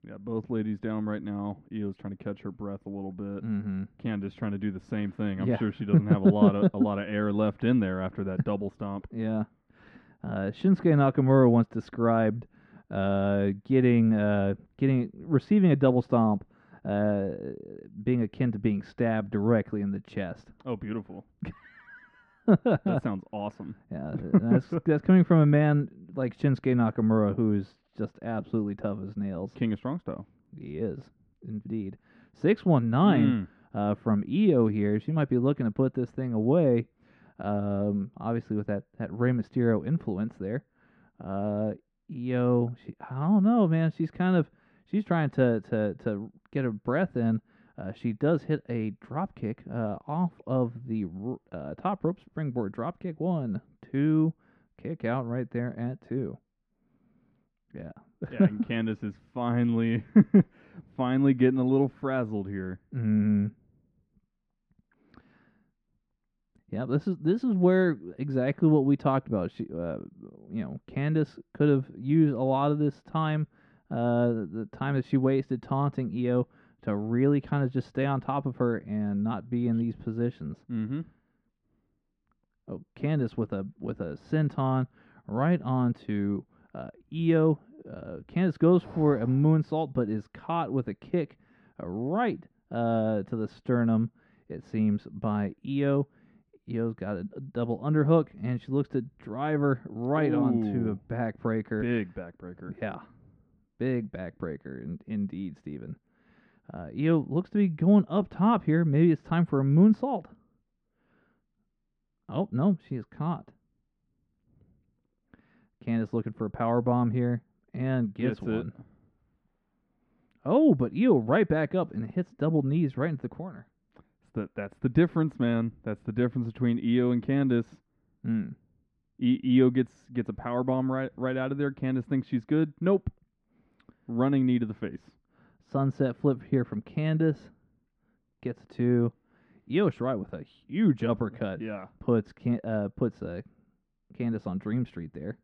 Yeah, both ladies down right now. is trying to catch her breath a little bit. Mm-hmm. Candice trying to do the same thing. I'm yeah. sure she doesn't have a lot of a lot of air left in there after that double stomp. Yeah, uh, Shinsuke Nakamura once described uh, getting uh, getting receiving a double stomp uh, being akin to being stabbed directly in the chest. Oh, beautiful. that sounds awesome. Yeah, that's, that's coming from a man like Shinsuke Nakamura, who is just absolutely tough as nails. King of strong style. He is, indeed. 619 mm. uh, from EO here. She might be looking to put this thing away, um, obviously with that, that Rey Mysterio influence there. EO, uh, I don't know, man. She's kind of... She's trying to to to get a breath in. Uh, she does hit a drop kick uh, off of the r- uh, top rope springboard. Drop kick, one, two, kick out right there at two. Yeah. yeah, and Candace is finally finally getting a little frazzled here. Mm-hmm. Yeah, this is this is where exactly what we talked about. She uh, you know, Candace could have used a lot of this time. Uh, the time that she wasted taunting eO to really kind of just stay on top of her and not be in these positions. Mm-hmm. oh candace with a with a cent right onto uh eO uh, candace goes for a moon salt but is caught with a kick right uh to the sternum it seems by eO eo's got a double underhook and she looks to drive her right Ooh. onto a backbreaker big backbreaker yeah big backbreaker In- indeed stephen uh, Eo looks to be going up top here maybe it's time for a moon salt oh no she is caught candace looking for a power bomb here and gets, gets one. It. oh but EO right back up and hits double knees right into the corner the, that's the difference man that's the difference between eo and candace mm. e- eo gets, gets a power bomb right, right out of there candace thinks she's good nope running knee to the face sunset flip here from candace gets to yosh right with a huge uppercut yeah puts Can- uh, puts uh, candace on dream street there